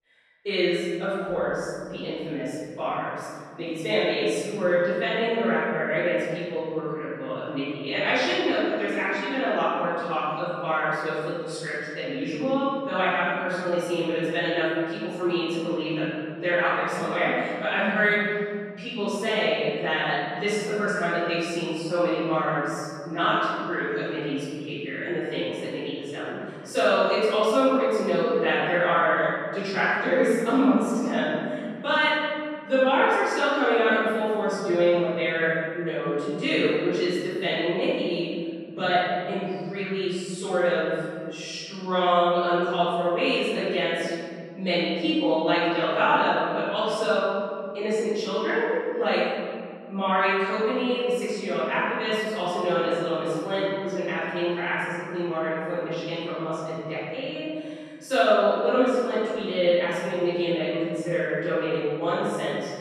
is of course the infamous barbs nikki's fan base who were defending the rapper against people who were critical of nikki and i should note that there's actually been a lot more talk of barbs who have flipped the script than usual though i haven't personally seen but it's been enough people for me to believe that they're out there somewhere but i've mm-hmm. heard People say that this is the first time that they've seen so many Barbs not approve of Nikki's behavior and the things that Nikki has done. So it's also important to note that there are detractors amongst them, but the Barbs are still coming out in full force doing what they're known to do, which is defending Nikki, but in really sort of strong, uncalled for ways against many people like Delgado, but also. Innocent children like Mari Kopany, the 16 year old activist who's also known as Little Miss Flint, who's been advocating for access to clean water in Flint, Michigan for almost a decade. So, Little Miss Flint tweeted asking if Nikki and Meg would consider donating one cent